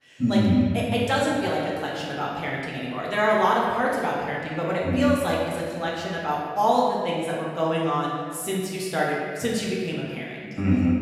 like it, it doesn't feel like a collection about parenting anymore there are a lot of parts about parenting but what it mm-hmm. feels like is a collection about all of the things that were going on since you started since you became a parent